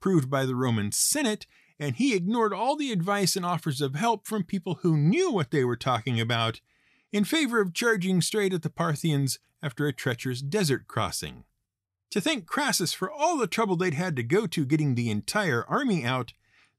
by the Roman Senate, and he ignored all the advice and offers of help from people who knew what they were talking about in favor of charging straight at the Parthians after a treacherous desert crossing. To thank Crassus for all the trouble they'd had to go to getting the entire army out,